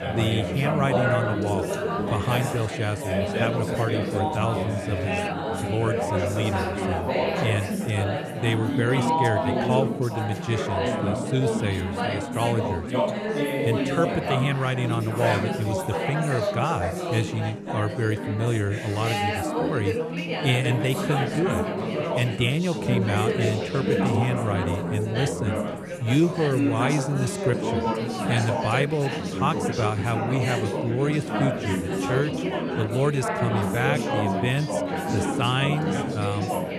the handwriting on the wall behind belshazzar who was having a party for thousands of his lords and leaders and and and they were very scared they called for the magicians the soothsayers the astrologers interpret the handwriting on the wall that it was the finger of god as you are very familiar a lot of you the story and they couldn't do it and daniel came out and interpret the handwriting and listen you who are wise in the scripture and the bible talks about how we have a glorious future, the church, the lord is coming back, the events, the signs, um, uh,